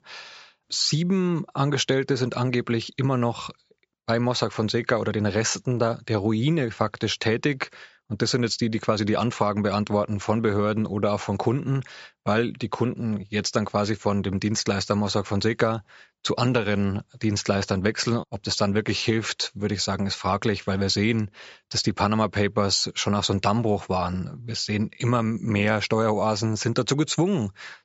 Sieben Angestellte sind angeblich immer noch bei Mossack Fonseca oder den Resten der, der Ruine faktisch tätig. Und das sind jetzt die, die quasi die Anfragen beantworten von Behörden oder auch von Kunden, weil die Kunden jetzt dann quasi von dem Dienstleister Mossack Fonseca zu anderen Dienstleistern wechseln. Ob das dann wirklich hilft, würde ich sagen, ist fraglich, weil wir sehen, dass die Panama Papers schon auf so ein Dammbruch waren. Wir sehen immer mehr Steueroasen sind dazu gezwungen,